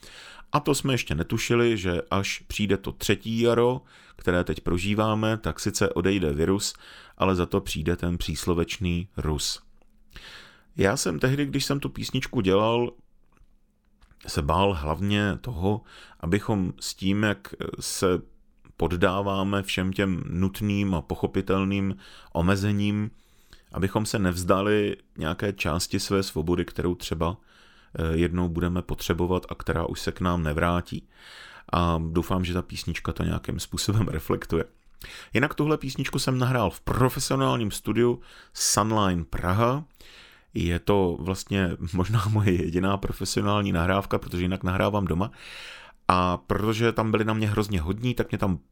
a to jsme ještě netušili, že až přijde to třetí jaro, které teď prožíváme, tak sice odejde virus, ale za to přijde ten příslovečný rus. Já jsem tehdy, když jsem tu písničku dělal, se bál hlavně toho, abychom s tím, jak se poddáváme všem těm nutným a pochopitelným omezením, abychom se nevzdali nějaké části své svobody, kterou třeba jednou budeme potřebovat a která už se k nám nevrátí. A doufám, že ta písnička to nějakým způsobem reflektuje. Jinak tuhle písničku jsem nahrál v profesionálním studiu Sunline Praha. Je to vlastně možná moje jediná profesionální nahrávka, protože jinak nahrávám doma. A protože tam byli na mě hrozně hodní, tak mě tam